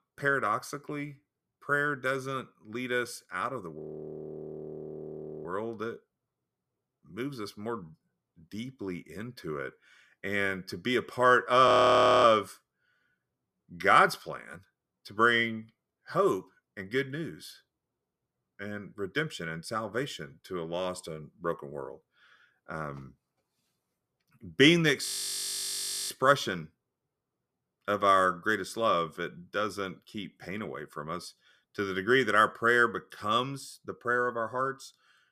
paradoxically, prayer doesn't lead us out of the world it moves us more deeply into it and to be a part of god's plan to bring hope and good news and redemption and salvation to a lost and broken world um, being the expression of our greatest love it doesn't keep pain away from us to the degree that our prayer becomes the prayer of our hearts,